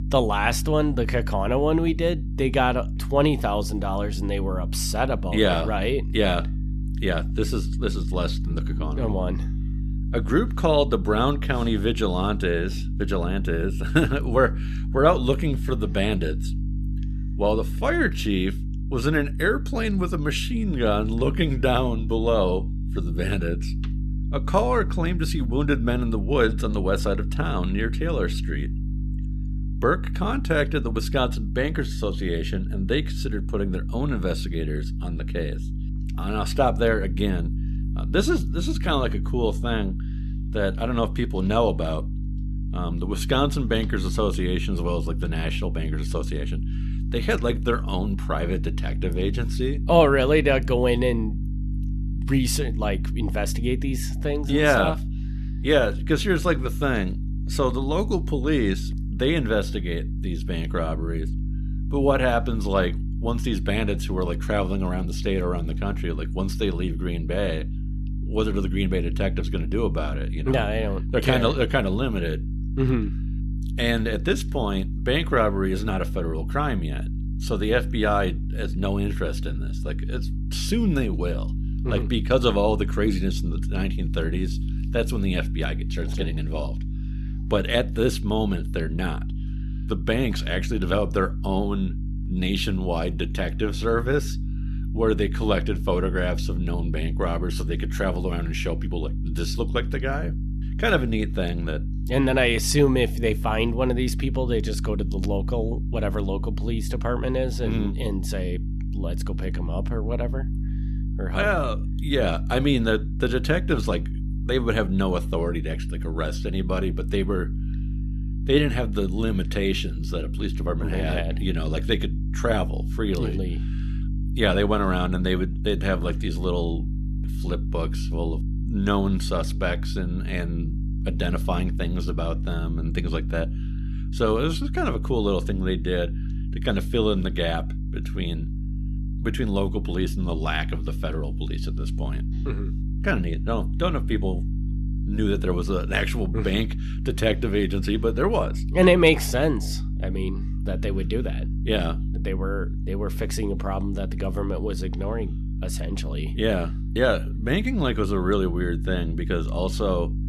the last one, the Cacana one we did, they got twenty thousand dollars and they were upset about yeah. it, right? Yeah. Yeah. This is this is less than the Cacana on. one. A group called the Brown County Vigilantes Vigilantes were, were out looking for the bandits while the fire chief was in an airplane with a machine gun, looking down below for the bandits. A caller claimed to see wounded men in the woods on the west side of town near Taylor Street. Burke contacted the Wisconsin Bankers Association, and they considered putting their own investigators on the case. And I'll stop there again. Uh, this is this is kind of like a cool thing that I don't know if people know about um, the Wisconsin Bankers Association, as well as like the National Bankers Association. They had like their own private detective agency. Oh, really? To go in and research, like investigate these things. and Yeah, stuff? yeah. Because here's like the thing. So the local police they investigate these bank robberies, but what happens like once these bandits who are like traveling around the state or around the country, like once they leave Green Bay, what are the Green Bay detectives going to do about it? You know, they no, don't. They're kind of they're kind of limited. Mm-hmm. And at this point, bank robbery is not a federal crime yet. So the FBI has no interest in this. Like it's, soon they will. Like mm-hmm. because of all the craziness in the nineteen thirties, that's when the FBI get, starts getting involved. But at this moment they're not. The banks actually developed their own nationwide detective service where they collected photographs of known bank robbers so they could travel around and show people like this look like the guy? Kind of a neat thing that and then I assume if they find one of these people, they just go to the local, whatever local police department is and, mm. and say, let's go pick them up or whatever. Or uh, yeah. I mean, the, the detectives, like, they would have no authority to actually like, arrest anybody, but they were, they didn't have the limitations that a police department they had. had, you know, like they could travel freely. Literally. Yeah. They went around and they would, they'd have like these little flip books full of known suspects and, and. Identifying things about them and things like that, so it was just kind of a cool little thing they did to kind of fill in the gap between between local police and the lack of the federal police at this point. Mm-hmm. Kind of neat. No, don't know if people knew that there was an actual bank detective agency, but there was. And it makes sense. I mean, that they would do that. Yeah, they were they were fixing a problem that the government was ignoring essentially. Yeah, yeah, banking like was a really weird thing because also